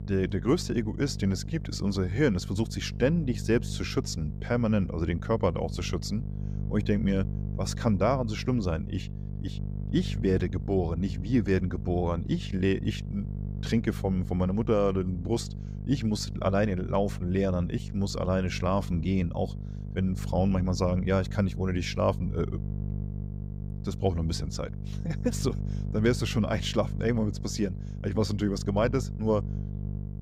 der, der größte Egoist, den es gibt, ist unser Hirn. Es versucht sich ständig selbst zu schützen, permanent, also den Körper auch zu schützen. Und ich denke mir, was kann daran so schlimm sein? Ich, ich, ich werde geboren, nicht wir werden geboren. Ich, ich trinke vom, von meiner Mutter den Brust. Ich muss alleine laufen lernen. Ich muss alleine schlafen gehen. Auch wenn Frauen manchmal sagen, ja, ich kann nicht ohne dich schlafen... Äh, das braucht noch ein bisschen Zeit. so, dann wirst du schon einschlafen. Irgendwann wird es passieren. Ich weiß natürlich, was gemeint ist. Nur,